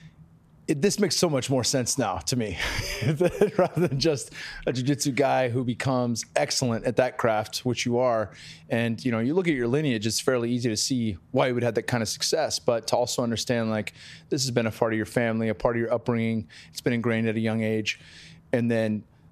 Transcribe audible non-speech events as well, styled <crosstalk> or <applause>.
it, this makes so much more sense now to me <laughs> rather than just a jiu jitsu guy who becomes excellent at that craft, which you are, and you know you look at your lineage it's fairly easy to see why you would have that kind of success, but to also understand like this has been a part of your family, a part of your upbringing it's been ingrained at a young age and then